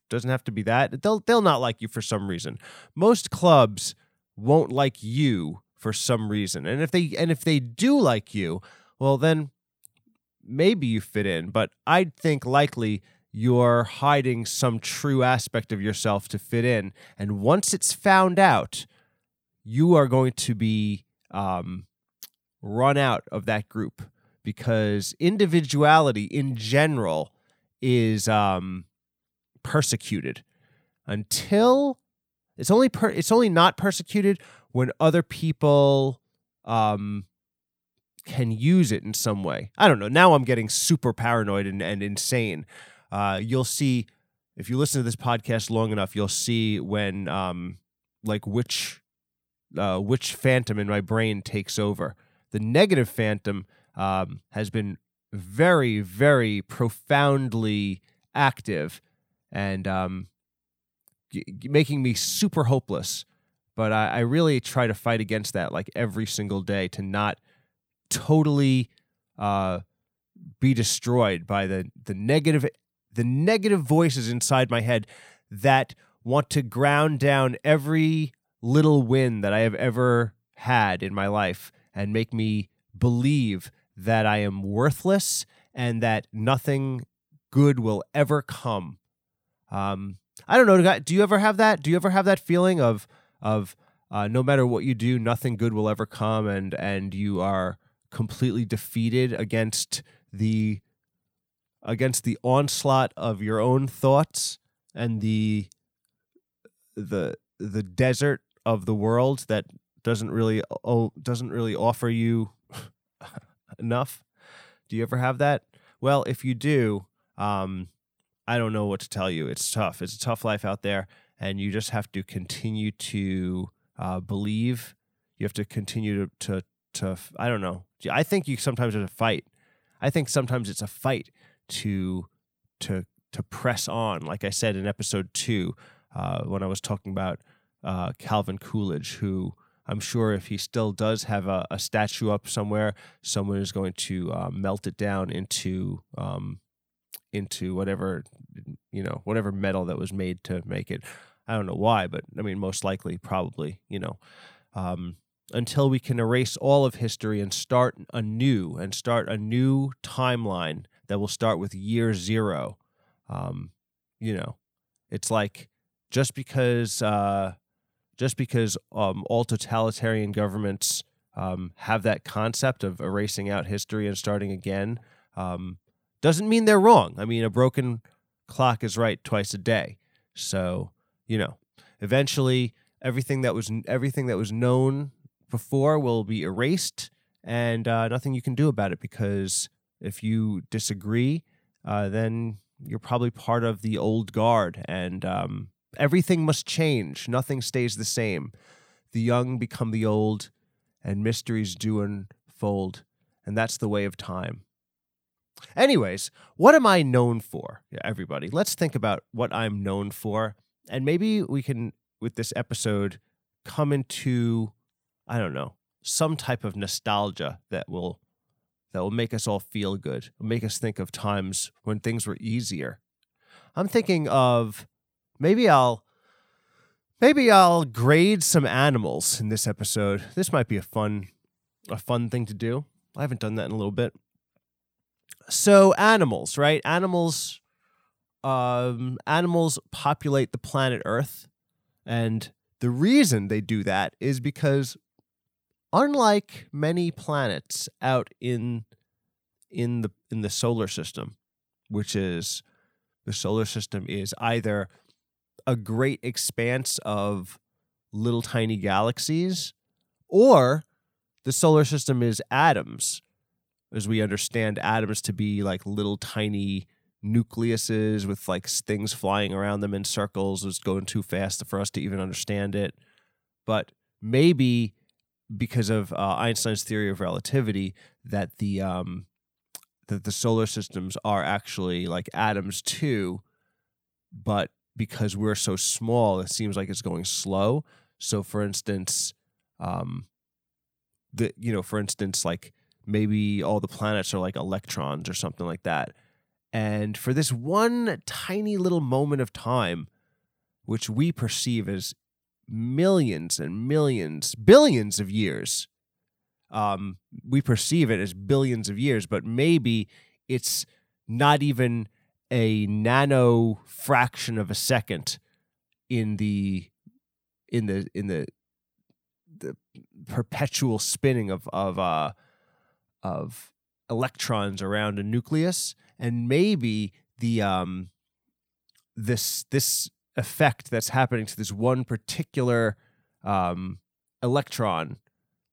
doesn't have to be that they'll, they'll not like you for some reason most clubs won't like you for some reason and if they and if they do like you well then maybe you fit in but i'd think likely you're hiding some true aspect of yourself to fit in and once it's found out you are going to be um run out of that group because individuality in general is um, persecuted until it's only per, it's only not persecuted when other people um, can use it in some way. I don't know now I'm getting super paranoid and, and insane. Uh, you'll see if you listen to this podcast long enough, you'll see when um, like which uh, which phantom in my brain takes over the negative phantom. Um, has been very, very profoundly active, and um, g- g- making me super hopeless. But I-, I really try to fight against that, like every single day, to not totally uh, be destroyed by the-, the negative the negative voices inside my head that want to ground down every little win that I have ever had in my life and make me believe. That I am worthless and that nothing good will ever come. Um, I don't know. Do you ever have that? Do you ever have that feeling of of uh, no matter what you do, nothing good will ever come, and and you are completely defeated against the against the onslaught of your own thoughts and the the the desert of the world that doesn't really oh doesn't really offer you. Enough? Do you ever have that? Well, if you do, um, I don't know what to tell you. It's tough. It's a tough life out there, and you just have to continue to uh, believe. You have to continue to, to to. I don't know. I think you sometimes have a fight. I think sometimes it's a fight to to to press on. Like I said in episode two, uh, when I was talking about uh, Calvin Coolidge, who I'm sure if he still does have a, a statue up somewhere, someone is going to uh, melt it down into um, into whatever you know, whatever metal that was made to make it. I don't know why, but I mean, most likely, probably, you know, um, until we can erase all of history and start a new and start a new timeline that will start with year zero. Um, you know, it's like just because. Uh, just because um, all totalitarian governments um, have that concept of erasing out history and starting again um, doesn't mean they're wrong i mean a broken clock is right twice a day so you know eventually everything that was everything that was known before will be erased and uh, nothing you can do about it because if you disagree uh, then you're probably part of the old guard and um, Everything must change, nothing stays the same. The young become the old and mysteries do unfold, and that's the way of time. Anyways, what am I known for, yeah, everybody? Let's think about what I'm known for and maybe we can with this episode come into I don't know, some type of nostalgia that will that will make us all feel good. Make us think of times when things were easier. I'm thinking of Maybe I'll, maybe I'll grade some animals in this episode. This might be a fun, a fun thing to do. I haven't done that in a little bit. So animals, right? Animals, um, animals populate the planet Earth, and the reason they do that is because, unlike many planets out in, in the in the solar system, which is, the solar system is either a great expanse of little tiny galaxies, or the solar system is atoms, as we understand atoms to be like little tiny nucleuses with like things flying around them in circles, it's going too fast for us to even understand it. But maybe because of uh, Einstein's theory of relativity, that the um, that the solar systems are actually like atoms too, but because we're so small it seems like it's going slow so for instance um the you know for instance like maybe all the planets are like electrons or something like that and for this one tiny little moment of time which we perceive as millions and millions billions of years um we perceive it as billions of years but maybe it's not even a nano fraction of a second in the in the in the, the perpetual spinning of of uh of electrons around a nucleus and maybe the um this this effect that's happening to this one particular um electron